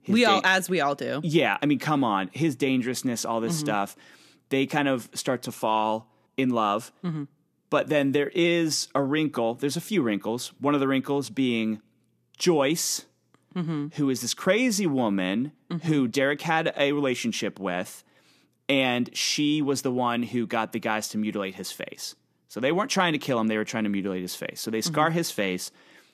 We all, as we all do. Yeah. I mean, come on. His dangerousness, all this mm-hmm. stuff. They kind of start to fall in love. Mm-hmm. But then there is a wrinkle. There's a few wrinkles. One of the wrinkles being Joyce, mm-hmm. who is this crazy woman mm-hmm. who Derek had a relationship with. And she was the one who got the guys to mutilate his face so they weren't trying to kill him they were trying to mutilate his face so they scar mm-hmm. his face